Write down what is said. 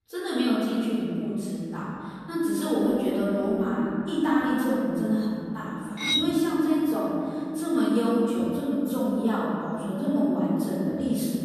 真的没有进去，你不知道。那只是我会觉得罗马意大利政府真的很大方，因为像这种这么悠久、这么重要、保存这么完整的历史